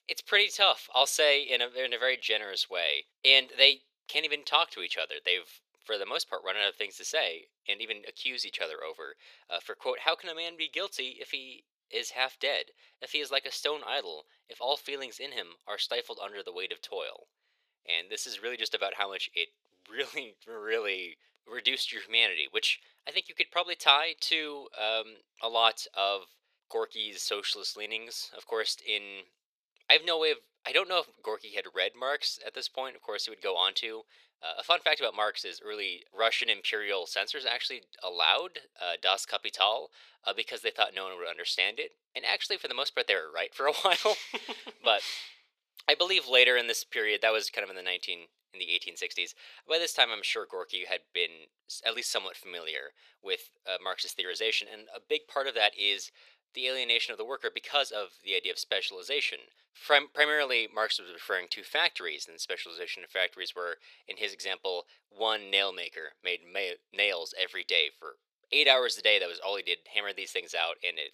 it's pretty tough i'll say in a, in a very generous way and they can't even talk to each other they've for the most part run out of things to say and even accuse each other over uh, for quote how can a man be guilty if he is half dead if he is like a stone idol if all feelings in him are stifled under the weight of toil and this is really just about how much it really really reduced your humanity which i think you could probably tie to um, a lot of gorky's socialist leanings of course in i have no way of i don't know if gorky had read marx at this point of course he would go on to uh, a fun fact about marx is early russian imperial censors actually allowed uh, das kapital uh, because they thought no one would understand it and actually for the most part they were right for a while but i believe later in this period that was kind of in the, 19, in the 1860s by this time i'm sure gorky had been at least somewhat familiar with uh, marxist theorization and a big part of that is the alienation of the worker because of the idea of specialization primarily marx was referring to factories and specialization in factories where in his example one nail maker made ma- nails every day for eight hours a day that was all he did hammer these things out and it